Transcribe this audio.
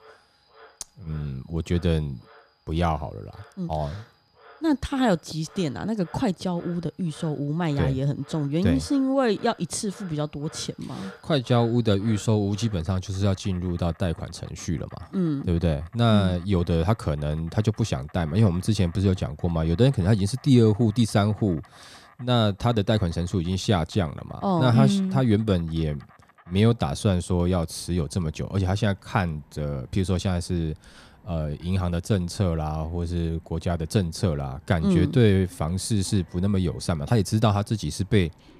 ，我觉得不要好了啦。哦、嗯，那他还有几点啊？那个快交屋的预售屋卖压也很重，原因是因为要一次付比较多钱吗？快交屋的预售屋基本上就是要进入到贷款程序了嘛，嗯，对不对？那有的他可能他就不想贷嘛，因为我们之前不是有讲过嘛，有的人可能他已经是第二户、第三户，那他的贷款成数已经下降了嘛，哦、那他、嗯、他原本也。没有打算说要持有这么久，而且他现在看着，譬如说现在是，呃，银行的政策啦，或是国家的政策啦，感觉对房市是不那么友善嘛。嗯、他也知道他自己是被